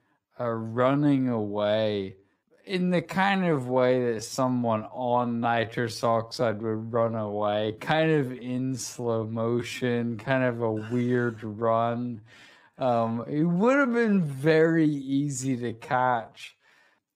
uh, running away in the kind of way that someone on nitrous oxide would run away, kind of in slow motion, kind of a weird run. Um, it would have been very easy to catch.